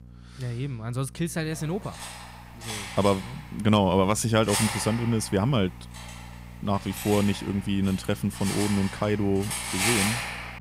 Ja, eben, ansonsten killst halt erst den Opa. So, aber ne? genau, aber was ich halt auch interessant finde, ist, wir haben halt nach wie vor nicht irgendwie einen Treffen von Oden und Kaido gesehen.